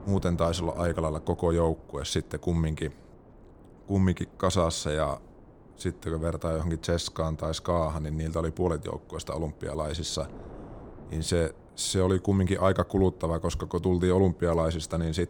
muuten taisi olla aika lailla koko joukkue sitten kumminkin, kumminkin, kasassa ja sitten kun vertaa johonkin Tseskaan tai Skaahan, niin niiltä oli puolet joukkueesta olympialaisissa, niin se, se, oli kumminkin aika kuluttava, koska kun tultiin olympialaisista, niin